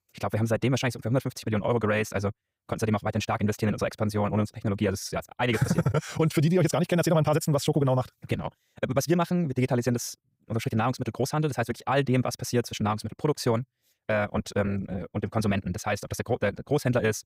ich glaube, wir haben seitdem wahrscheinlich so ungefähr 150 Millionen Euro gerastet. Also konnten seitdem auch weiterhin stark investieren in unsere Expansion und ohne unsere Technologie. Also es ja, ist ja einiges passiert. und für die, die euch jetzt gar nicht kennen, erzähl doch mal ein paar Sätzen, was Schoko genau macht. Genau. Was wir machen, wir digitalisieren das. Nahrungsmittel Nahrungsmittelgroßhandel, das heißt wirklich all dem, was passiert zwischen Nahrungsmittelproduktion äh, und, ähm, äh, und dem Konsumenten. Das heißt, ob das der, Gro- der, der Großhändler ist,